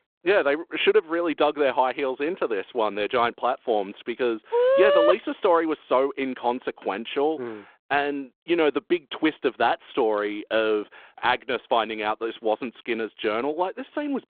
Yeah, they should have really dug their high heels into this one, their giant platforms, because, what? yeah, the Lisa story was so inconsequential. Mm. And, you know, the big twist of that story of Agnes finding out this wasn't Skinner's journal, like, this scene was